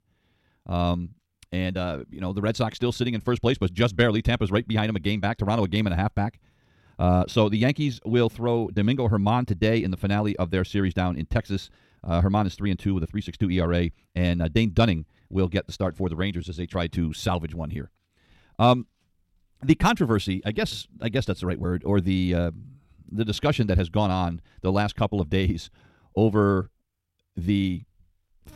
Um, and uh, you know, the Red Sox still sitting in first place, but just barely Tampa's right behind them a game back, Toronto a game and a half back. Uh, so the Yankees will throw Domingo Herman today in the finale of their series down in Texas. Herman uh, is three and two with a 362 ERA. And uh, Dane Dunning will get the start for the Rangers as they try to salvage one here. Um, the controversy, I guess I guess that's the right word, or the, uh, the discussion that has gone on the last couple of days over the